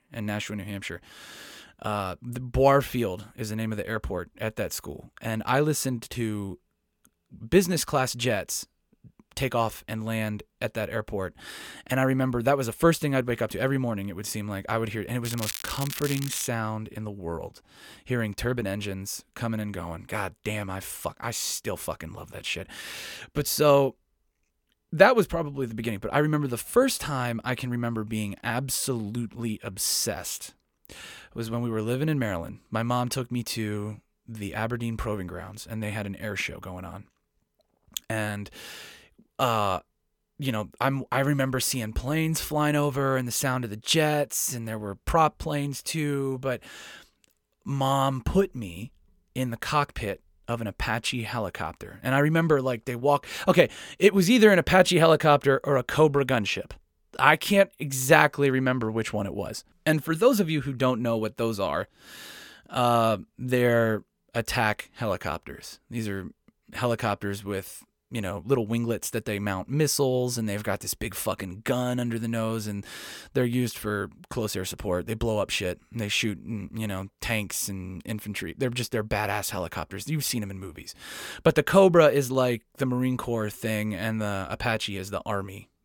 in Nashville, New Hampshire, uh, the Boar Field is the name of the airport at that school. And I listened to business class jets... Take off and land at that airport, and I remember that was the first thing I'd wake up to every morning. It would seem like I would hear, it. and it was the most comforting sound in the world, hearing turbine engines coming and going. God damn, I fuck, I still fucking love that shit. But so that was probably the beginning. But I remember the first time I can remember being absolutely obsessed was when we were living in Maryland. My mom took me to the Aberdeen Proving Grounds, and they had an air show going on, and. Uh, you know, I'm I remember seeing planes flying over and the sound of the jets and there were prop planes too, but mom put me in the cockpit of an Apache helicopter. And I remember like they walk okay, it was either an Apache helicopter or a Cobra gunship. I can't exactly remember which one it was. And for those of you who don't know what those are, uh they're attack helicopters. These are helicopters with you know, little winglets that they mount missiles, and they've got this big fucking gun under the nose, and they're used for close air support. They blow up shit, and they shoot, you know, tanks and infantry. They're just they're badass helicopters. You've seen them in movies, but the Cobra is like the Marine Corps thing, and the Apache is the Army